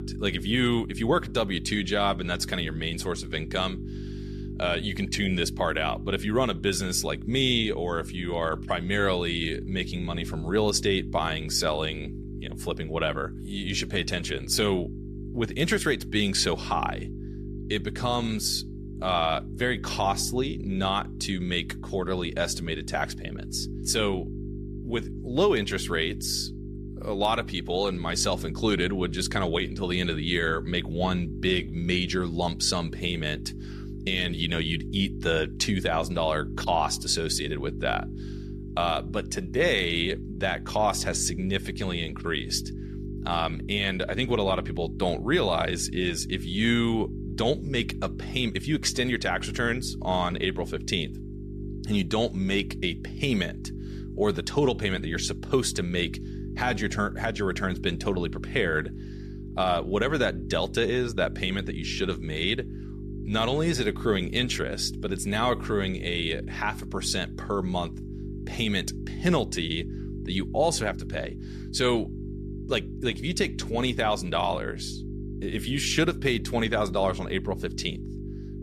like if you if you work a w2 job and that's kind of your main source of income uh, you can tune this part out but if you run a business like me or if you are primarily making money from real estate buying selling you know flipping whatever you, you should pay attention so with interest rates being so high it becomes uh, very costly not to make quarterly estimated tax payments so with low interest rates a lot of people and myself included would just kind of wait until the end of the year make one big major lump sum payment And you know you'd eat the two thousand dollar cost associated with that, Uh, but today that cost has significantly increased. Um, And I think what a lot of people don't realize is if you don't make a payment, if you extend your tax returns on April fifteenth, and you don't make a payment or the total payment that you're supposed to make had your had your returns been totally prepared, uh, whatever that delta is, that payment that you should have made not only is it accruing interest but it's now accruing a half a percent per month payment penalty that you also have to pay so like like if you take $20,000 if you should have paid $20,000 on April 15th